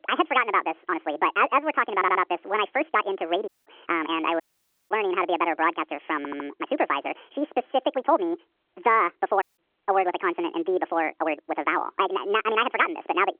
I had forgotten about this honestly, but as as we're talking about this, when I first got into radio, um, and I was learning how to be a better broadcaster from my supervisor, she specifically told me the before. A word with a consonant and the before a word with a vowel. I, I, na, na, I mean, I had forgotten this, but now that